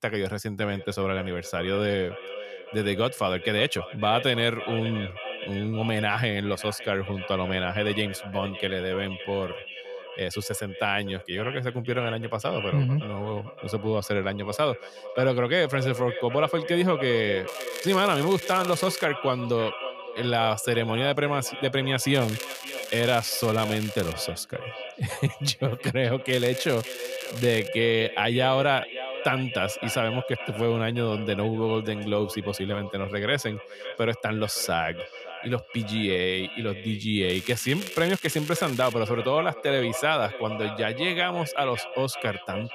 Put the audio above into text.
que dio recientemente sobre el aniversario de, de The Godfather, que de hecho va a tener un, un homenaje en los Oscars junto al homenaje de James Bond que le deben por eh, sus 60 años, que yo creo que se cumplieron el año pasado, pero uh-huh. no, no se pudo hacer el año pasado. Pero creo que Francis Ford Coppola fue el que dijo que, sí, man, a mí me gustaban los Oscars cuando la ceremonia de, prem- de premiación era solamente los Oscars. yo creo que el hecho de que haya ahora tantas, y sabemos que este fue un año donde no hubo Golden Globes y posiblemente no regresen, pero están los SAG y los PGA y los DGA, que siempre premios que siempre se han dado, pero sobre todo las televisadas, cuando ya llegamos a los Oscars tan